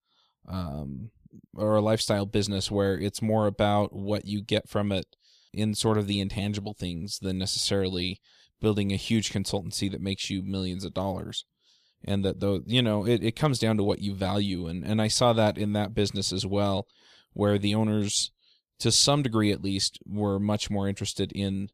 um or a lifestyle business where it's more about what you get from it in sort of the intangible things than necessarily building a huge consultancy that makes you millions of dollars and that though, you know, it, it comes down to what you value. And, and I saw that in that business as well, where the owners to some degree, at least were much more interested in